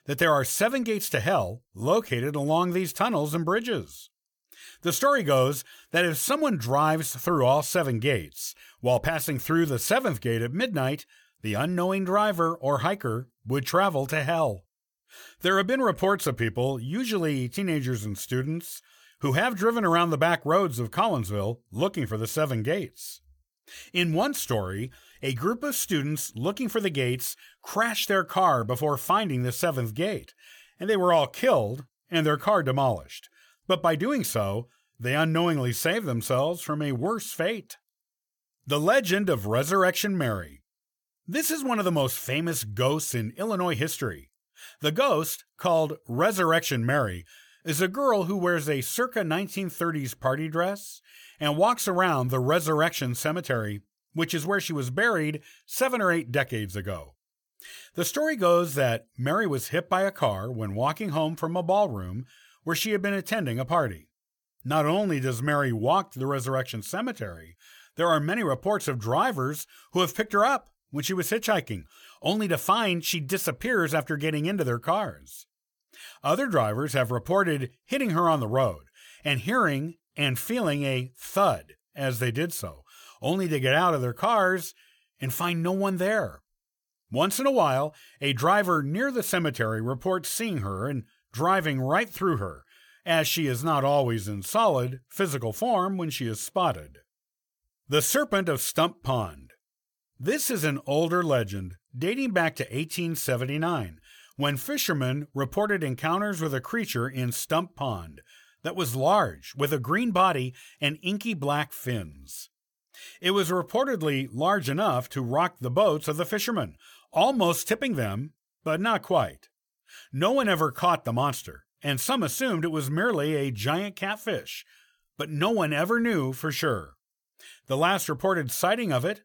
that there are seven gates to hell located along these tunnels and bridges. The story goes that if someone drives through all seven gates while passing through the seventh gate at midnight, the unknowing driver or hiker would travel to hell. There have been reports of people, usually teenagers and students, who have driven around the back roads of Collinsville looking for the seven gates. In one story, a group of students looking for the gates crashed their car before finding the seventh gate, and they were all killed and their car demolished. But by doing so, they unknowingly saved themselves from a worse fate. The Legend of Resurrection Mary This is one of the most famous ghosts in Illinois history. The ghost, called Resurrection Mary, is a girl who wears a circa 1930s party dress and walks around the Resurrection Cemetery, which is where she was buried seven or eight decades ago. The story goes that Mary was hit by a car when walking home from a ballroom where she had been attending a party. Not only does Mary walk to the Resurrection Cemetery, there are many reports of drivers who have picked her up. When she was hitchhiking, only to find she disappears after getting into their cars. Other drivers have reported hitting her on the road and hearing and feeling a thud as they did so, only to get out of their cars and find no one there. Once in a while, a driver near the cemetery reports seeing her and driving right through her, as she is not always in solid physical form when she is spotted. The Serpent of Stump Pond. This is an older legend dating back to 1879 when fishermen reported encounters with a creature in Stump Pond that was large with a green body and inky black fins. It was reportedly large enough to rock the boats of the fishermen, almost tipping them, but not quite. No one ever caught the monster, and some assumed it was merely a giant catfish, but no one ever knew for sure. The last reported sighting of it